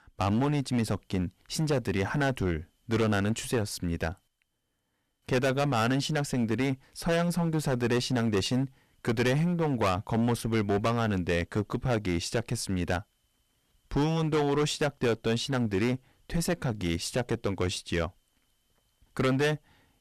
만문니즘이 섞인 신자들이 하나둘 늘어나는 추세였습니다. 게다가 많은 신학생들이 서양 성교사들의 신앙 대신 그들의 행동과 겉모습을 모방하는데 급급하기 시작했습니다. 부흥운동으로 시작되었던 신앙들이 퇴색하기 시작했던 것이지요. 그런데